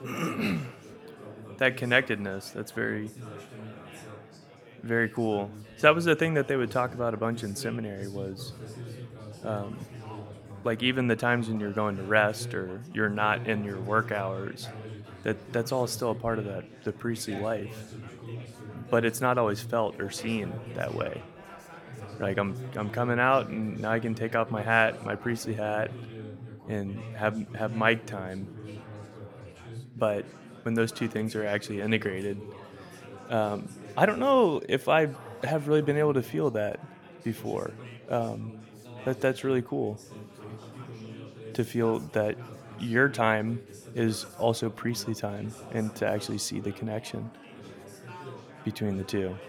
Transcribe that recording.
that connectedness, that's very very cool. So that was the thing that they would talk about a bunch in seminary was um, like even the times when you're going to rest or you're not in your work hours, that that's all still a part of that the priestly life. But it's not always felt or seen that way. Like I'm I'm coming out and now I can take off my hat, my priestly hat and have have mic time. But when those two things are actually integrated, um, I don't know if I have really been able to feel that before. Um, that, that's really cool to feel that your time is also priestly time and to actually see the connection between the two.